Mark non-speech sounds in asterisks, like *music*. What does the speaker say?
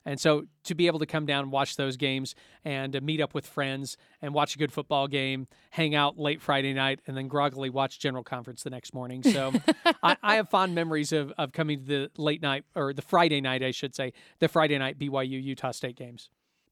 And so to be able to come down and watch those games and uh, meet up with friends and watch a good football game, hang out late Friday night, and then groggily watch General Conference the next morning. So *laughs* I, I have fond memories of, of coming to the late night or the Friday night, I should say, the Friday night BYU Utah State games.